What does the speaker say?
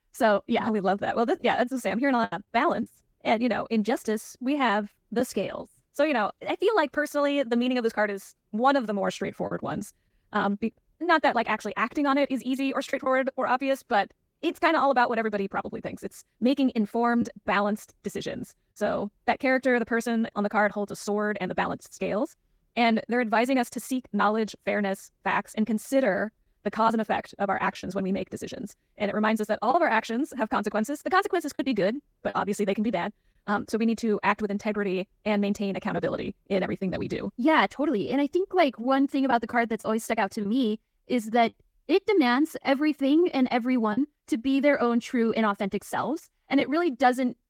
so yeah oh, we love that well this yeah let's just say i'm hearing a lot of balance and you know in justice we have the scales so you know i feel like personally the meaning of this card is one of the more straightforward ones um, be not that like actually acting on it is easy or straightforward or obvious but it's kind of all about what everybody probably thinks it's making informed balanced decisions so that character the person on the card holds a sword and the balance scales and they're advising us to seek knowledge fairness facts and consider the cause and effect of our actions when we make decisions and it reminds us that all of our actions have consequences the consequences could be good but obviously they can be bad um, so we need to act with integrity and maintain accountability in everything that we do. Yeah, totally. And I think like one thing about the card that's always stuck out to me is that it demands everything and everyone to be their own true and authentic selves. And it really doesn't